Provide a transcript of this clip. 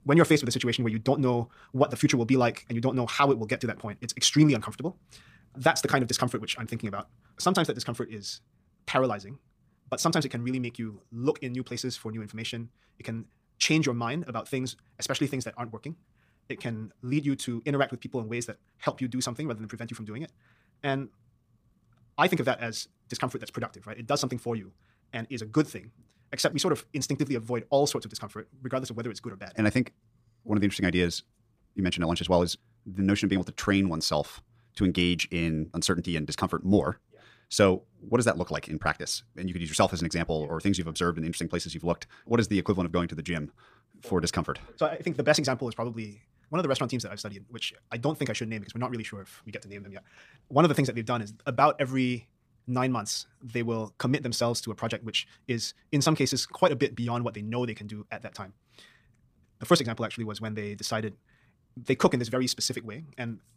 When you're faced with a situation where you don't know what the future will be like and you don't know how it will get to that point, it's extremely uncomfortable. That's the kind of discomfort which I'm thinking about. Sometimes that discomfort is paralyzing, but sometimes it can really make you look in new places for new information. It can change your mind about things, especially things that aren't working. It can lead you to interact with people in ways that Help you do something rather than prevent you from doing it. And I think of that as discomfort that's productive, right? It does something for you and is a good thing, except we sort of instinctively avoid all sorts of discomfort, regardless of whether it's good or bad. And I think one of the interesting ideas you mentioned at lunch as well is the notion of being able to train oneself to engage in uncertainty and discomfort more. Yeah. So, what does that look like in practice? And you could use yourself as an example or things you've observed in the interesting places you've looked. What is the equivalent of going to the gym for discomfort? So I think the best example is probably one of the restaurant teams that I've studied, which I don't think I should name because we're not really sure if we get to name them yet. One of the things that they've done is about every nine months, they will commit themselves to a project which is in some cases, quite a bit beyond what they know they can do at that time. The first example actually was when they decided they cook in this very specific way. And